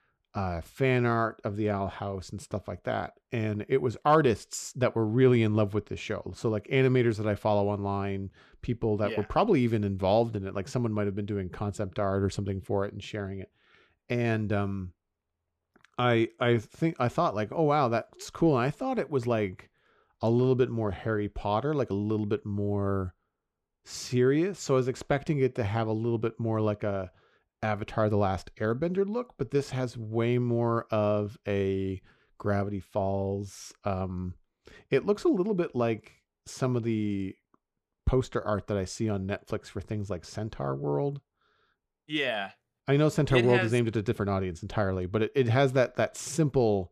uh, fan art of the Owl House and stuff like that, and it was artists that were really in love with the show. So, like animators that I follow online, people that yeah. were probably even involved in it. Like someone might have been doing concept art or something for it and sharing it. And um, I, I think I thought like, oh wow, that's cool. And I thought it was like a little bit more Harry Potter, like a little bit more serious so i was expecting it to have a little bit more like a avatar the last airbender look but this has way more of a gravity falls um it looks a little bit like some of the poster art that i see on netflix for things like centaur world yeah i know centaur it world is has... aimed at a different audience entirely but it, it has that that simple